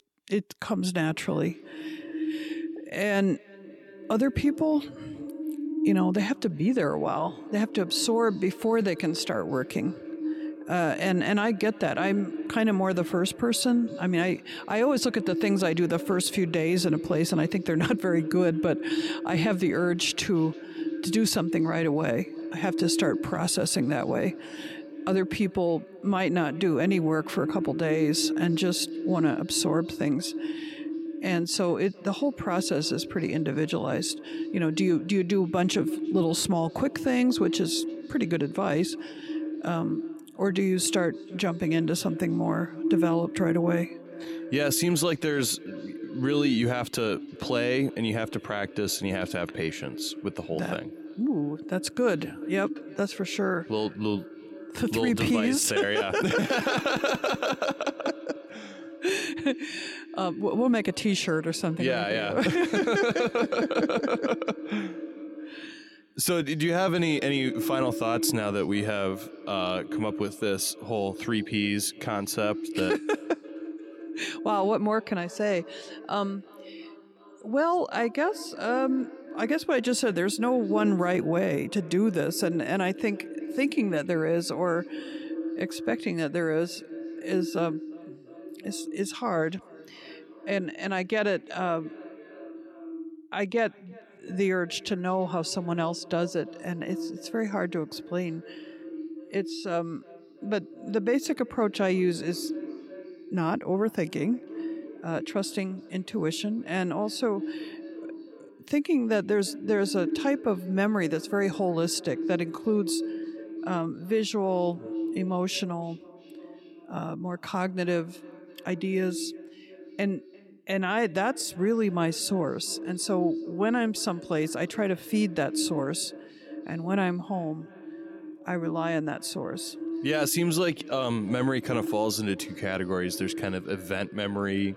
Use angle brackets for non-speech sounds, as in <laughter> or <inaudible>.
it comes naturally. And other people, you know, they have to be there a while. they have to absorb before they can start working. Uh, and and i get that. i'm kind of more the first person. i mean, I, I always look at the things i do the first few days in a place, and i think they're not very good, but i have the urge to, to do something right away. i have to start processing that way. other people might not do any work for a couple days and just want to absorb things. And so it the whole process is pretty individualized. You know, do you do you do a bunch of little small quick things, which is pretty good advice, um, or do you start jumping into something more developed right away? Yeah, it seems like there's really you have to play and you have to practice and you have to have patience with the whole that, thing. Ooh, that's good. Yep, that's for sure. Little little. The three little there, Yeah. <laughs> um we'll make a t-shirt or something Yeah like yeah <laughs> <laughs> So do you have any any final thoughts now that we have uh come up with this whole 3P's concept that <laughs> wow what more can I say? Um well, I guess um I guess what I just said there's no one right way to do this and and I think thinking that there is or expecting that there is is uh, is, is hard, and and I get it. Uh, I get the urge to know how someone else does it, and it's, it's very hard to explain. It's, um, but the basic approach I use is not overthinking, uh, trusting intuition, and also thinking that there's there's a type of memory that's very holistic that includes um, visual, emotional, uh, more cognitive. Ideas, and and I—that's really my source. And so, when I'm someplace, I try to feed that source, and when I'm home, I rely on that source. Yeah, it seems like um memory kind of falls into two categories. There's kind of event memory,